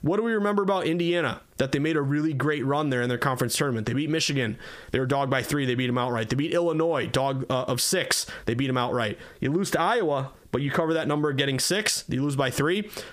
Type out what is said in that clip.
What do we remember about Indiana? That they made a really great run there in their conference tournament. They beat Michigan. They were dog by three. They beat them outright. They beat Illinois, dog uh, of six. They beat them outright. You lose to Iowa, but you cover that number of getting six. You lose by three.